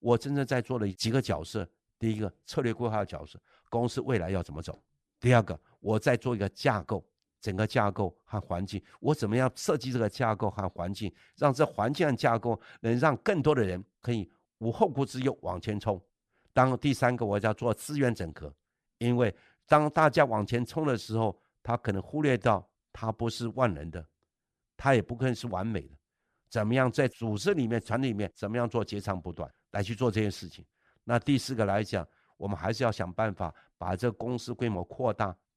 我真正在做的几个角色：第一个，策略规划的角色，公司未来要怎么走；第二个，我在做一个架构，整个架构和环境，我怎么样设计这个架构和环境，让这环境架构能让更多的人可以无后顾之忧往前冲。当第三个，我要做资源整合，因为当大家往前冲的时候，他可能忽略到他不是万能的。他也不可能是完美的，怎么样在组织里面、团队里面怎么样做截长补短来去做这件事情？那第四个来讲，我们还是要想办法把这公司规模扩大